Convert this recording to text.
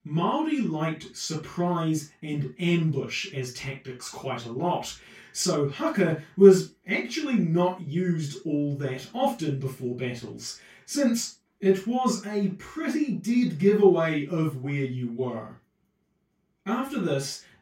Maori liked surprise and ambush as tactics quite a lot, so haka was actually not used all that often before battles, since it was a pretty dead giveaway of where you were. After this,